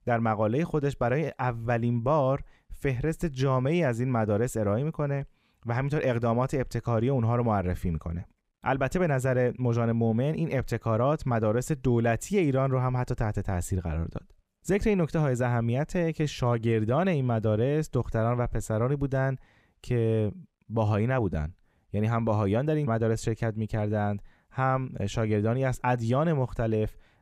در مقاله خودش برای اولین بار فهرست جامعی از این مدارس ارائه میکنه و همینطور اقدامات ابتکاری اونها رو معرفی میکنه البته به نظر مجان مومن این ابتکارات مدارس دولتی ایران رو هم حتی تحت تاثیر قرار داد ذکر این نکته های زهمیته که شاگردان این مدارس دختران و پسرانی بودند که باهایی نبودند یعنی هم باهایان در این مدارس شرکت میکردند هم شاگردانی از ادیان مختلف